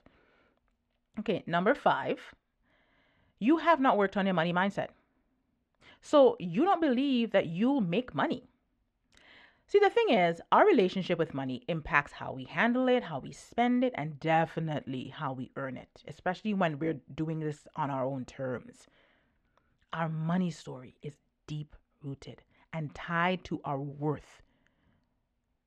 Okay, number five, you have not worked on your money mindset. So you don't believe that you'll make money. See, the thing is, our relationship with money impacts how we handle it, how we spend it, and definitely how we earn it, especially when we're doing this on our own terms. Our money story is deep rooted and tied to our worth,